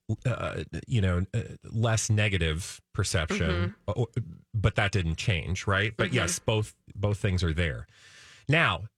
you know, uh, less negative perception, mm-hmm. but that didn't change, right? But okay. yes, both both things are there. Now,